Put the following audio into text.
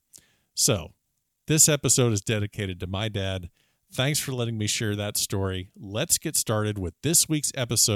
So, this episode is dedicated to my dad. Thanks for letting me share that story. Let's get started with this week's